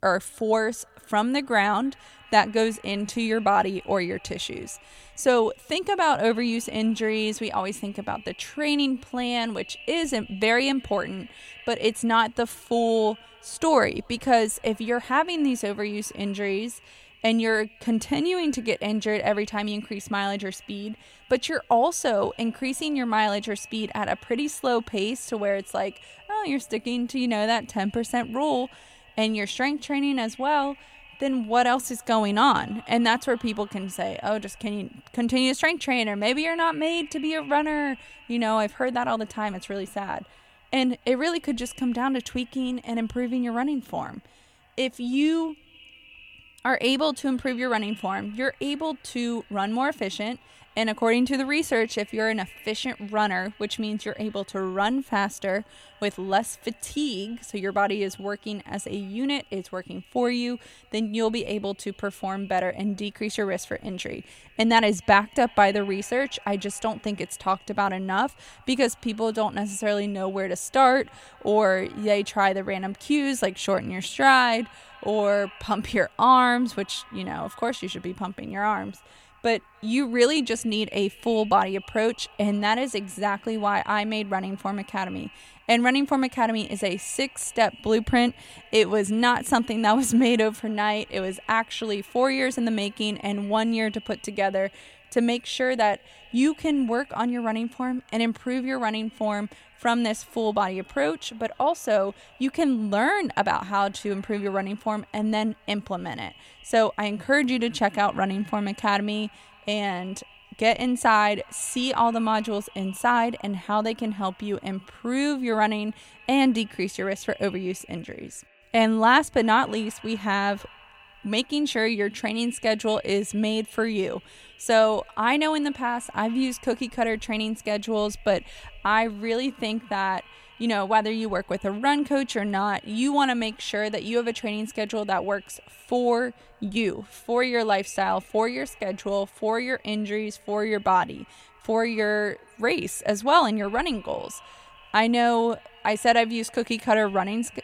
or force from the ground that goes into your body or your tissues so think about overuse injuries we always think about the training plan which isn't very important but it's not the full story because if you're having these overuse injuries and you're continuing to get injured every time you increase mileage or speed but you're also increasing your mileage or speed at a pretty slow pace to where it's like oh you're sticking to you know that 10% rule and your strength training as well Then what else is going on? And that's where people can say, oh, just can you continue to strength train, or maybe you're not made to be a runner? You know, I've heard that all the time. It's really sad. And it really could just come down to tweaking and improving your running form. If you are able to improve your running form, you're able to run more efficient. And according to the research, if you're an efficient runner, which means you're able to run faster with less fatigue, so your body is working as a unit, it's working for you, then you'll be able to perform better and decrease your risk for injury. And that is backed up by the research. I just don't think it's talked about enough because people don't necessarily know where to start or they try the random cues like shorten your stride or pump your arms, which, you know, of course you should be pumping your arms. But you really just need a full body approach. And that is exactly why I made Running Form Academy. And Running Form Academy is a six step blueprint. It was not something that was made overnight, it was actually four years in the making and one year to put together. To make sure that you can work on your running form and improve your running form from this full body approach, but also you can learn about how to improve your running form and then implement it. So I encourage you to check out Running Form Academy and get inside, see all the modules inside and how they can help you improve your running and decrease your risk for overuse injuries. And last but not least, we have making sure your training schedule is made for you. So, I know in the past I've used cookie cutter training schedules, but I really think that, you know, whether you work with a run coach or not, you want to make sure that you have a training schedule that works for you, for your lifestyle, for your schedule, for your injuries, for your body, for your race as well and your running goals. I know I said I've used cookie cutter running